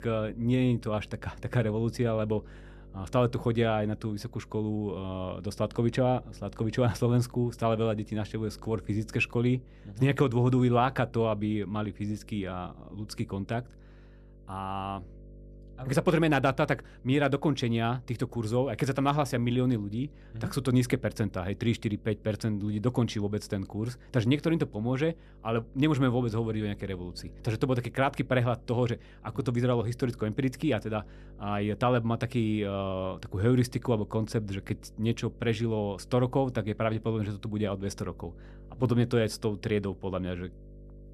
nie je to až taká, taká revolúcia, lebo a stále tu chodia aj na tú vysokú školu uh, do Sladkovičova, Sladkovičova na Slovensku. Stále veľa detí naštevuje skôr fyzické školy. Uh-huh. Z nejakého dôvodu vyláka to, aby mali fyzický a ľudský kontakt. A... Ak sa pozrieme na data, tak miera dokončenia týchto kurzov, aj keď sa tam nahlásia milióny ľudí, tak sú to nízke percentá. Hej, 3, 4, 5 ľudí dokončí vôbec ten kurz. Takže niektorým to pomôže, ale nemôžeme vôbec hovoriť o nejakej revolúcii. Takže to bol taký krátky prehľad toho, že ako to vyzeralo historicko-empiricky a teda aj Taleb má taký, uh, takú heuristiku alebo koncept, že keď niečo prežilo 100 rokov, tak je pravdepodobné, že to tu bude aj o 200 rokov. A podobne to je aj s tou triedou, podľa mňa, že